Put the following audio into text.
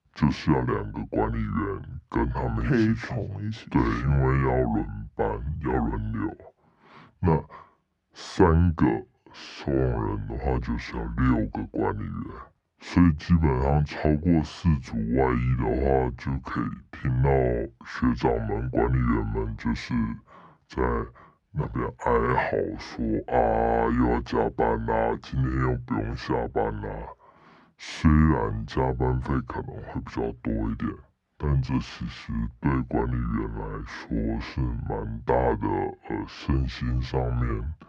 就是要两个管理员跟他们一起。陪对，因为要轮班，要轮流。那三个收容人的话，就是要六个管理员。所以基本上超过四组外衣的话，就可以听到学长们、管理员们就是在那边哀嚎说：“啊，又要加班啦、啊，今天又不用下班啦、啊。”虽然加班费可能会比较多一点，但这其实对管理员来说是蛮大的呃身心上面